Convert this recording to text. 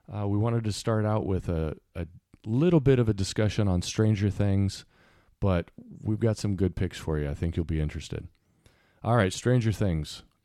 Uh, we wanted to start out with a, a little bit of a discussion on Stranger Things. But we've got some good picks for you. I think you'll be interested. All right, Stranger Things.